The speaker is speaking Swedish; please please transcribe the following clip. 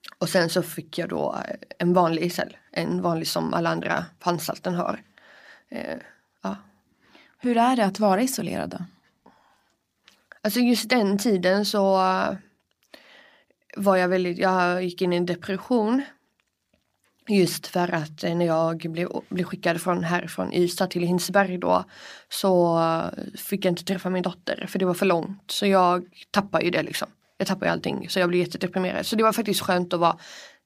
Och sen så fick jag då en vanlig cell. En vanlig som alla andra på anstalten har. Eh, ja. Hur är det att vara isolerad då? Alltså just den tiden så var jag väldigt, jag gick in i en depression. Just för att när jag blev skickad från ISA från till Hinsberg då, så fick jag inte träffa min dotter för det var för långt. Så jag tappade ju det liksom. Jag tappade allting så jag blev jättedeprimerad. Så det var faktiskt skönt att vara,